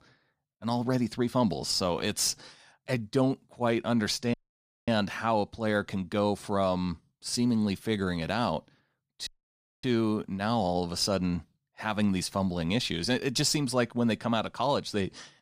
and already three fumbles. So it's, I don't quite understand how a player can go from, Seemingly figuring it out to now, all of a sudden having these fumbling issues. It, it just seems like when they come out of college, they